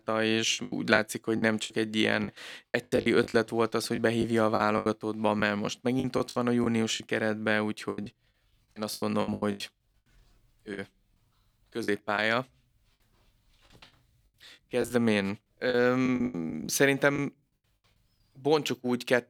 és úgy látszik, hogy nem csak egy ilyen egyszerű ötlet volt az, hogy behívja a válogatottba, mert most megint ott van a júniusi keretben, úgyhogy én azt mondom, hogy ő középpálya. Kezdem én. Szerintem Bontsuk úgy